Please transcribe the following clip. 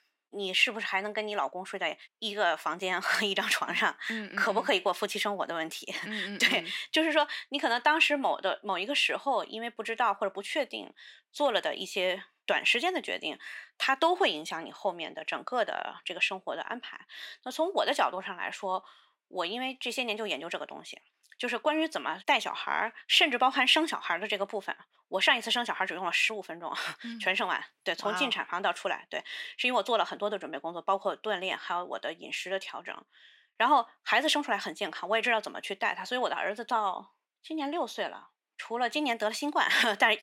，你是不是还能跟你老公睡在一个房间和一张床上，嗯嗯可不可以过夫妻生活的问题。嗯嗯对，就是说你可能当时某的某一个时候，因为不知道或者不确定做了的一些。短时间的决定，它都会影响你后面的整个的这个生活的安排。那从我的角度上来说，我因为这些年就研究这个东西，就是关于怎么带小孩，甚至包含生小孩的这个部分。我上一次生小孩只用了十五分钟，全生完。嗯、对，从进产房到出来、哦，对，是因为我做了很多的准备工作，包括锻炼，还有我的饮食的调整。然后孩子生出来很健康，我也知道怎么去带他，所以我的儿子到今年六岁了。除了今年得了新冠，但